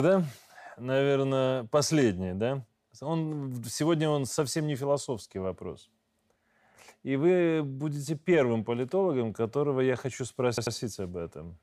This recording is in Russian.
наверное, последнее, да? Он, сегодня он совсем не философский вопрос. И вы будете первым политологом, которого я хочу спросить об этом.